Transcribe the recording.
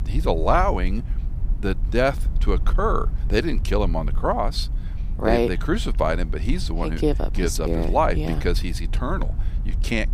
he's allowing the death to occur. They didn't kill him on the cross. Right. they crucified him but he's the one they who give up gives his up spirit. his life yeah. because he's eternal you can't